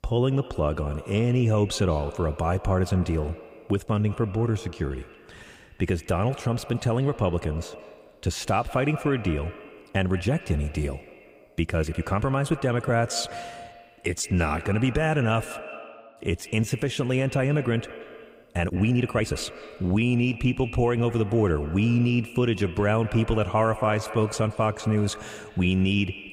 pulling the plug on any hopes at all for a bipartisan deal with funding for border security. Because Donald Trump's been telling Republicans to stop fighting for a deal and reject any deal. Because if you compromise with Democrats, it's not going to be bad enough. It's insufficiently anti immigrant. And we need a crisis. We need people pouring over the border. We need footage of brown people that horrifies folks on Fox News. We need